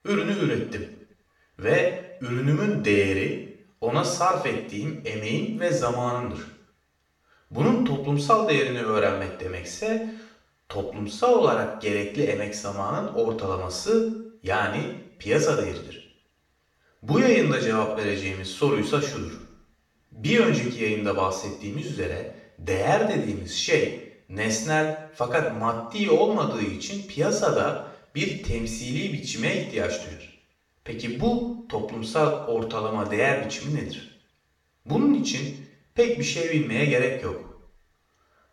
Ürünü ürettim ve ürünümün değeri ona sarf ettiğim emeğim ve zamanımdır. Bunun toplumsal değerini öğrenmek demekse toplumsal olarak gerekli emek zamanın ortalaması yani piyasa değeridir. Bu yayında cevap vereceğimiz soruysa şudur. Bir önceki yayında bahsettiğimiz üzere değer dediğimiz şey nesnel fakat maddi olmadığı için piyasada bir temsili biçime ihtiyaç duyar. Peki bu toplumsal ortalama değer biçimi nedir? Bunun için pek bir şey bilmeye gerek yok.